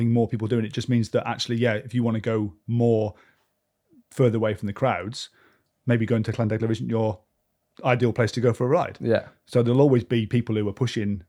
more people doing it just means that actually, yeah, if you want to go more further away from the crowds, maybe going to Clint Ectivision, yeah. you're ideal place to go for a ride. Yeah. So there'll always be people who are pushing